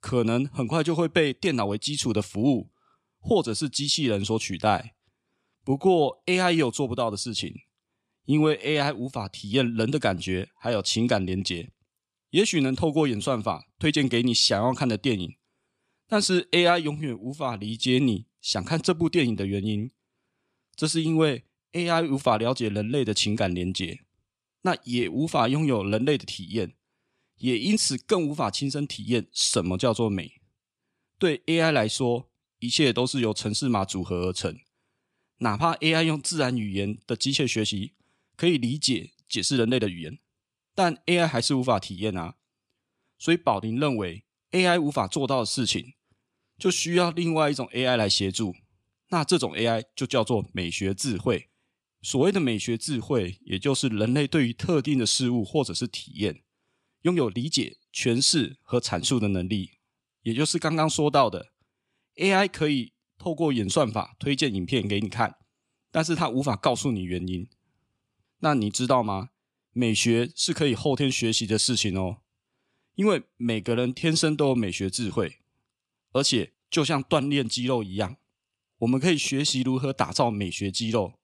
可能很快就会被电脑为基础的服务。或者是机器人所取代。不过，AI 也有做不到的事情，因为 AI 无法体验人的感觉，还有情感连接。也许能透过演算法推荐给你想要看的电影，但是 AI 永远无法理解你想看这部电影的原因。这是因为 AI 无法了解人类的情感连接，那也无法拥有人类的体验，也因此更无法亲身体验什么叫做美。对 AI 来说。一切都是由城市码组合而成。哪怕 AI 用自然语言的机械学习可以理解解释人类的语言，但 AI 还是无法体验啊。所以，保林认为 AI 无法做到的事情，就需要另外一种 AI 来协助。那这种 AI 就叫做美学智慧。所谓的美学智慧，也就是人类对于特定的事物或者是体验，拥有理解、诠释和阐述的能力，也就是刚刚说到的。AI 可以透过演算法推荐影片给你看，但是它无法告诉你原因。那你知道吗？美学是可以后天学习的事情哦，因为每个人天生都有美学智慧，而且就像锻炼肌肉一样，我们可以学习如何打造美学肌肉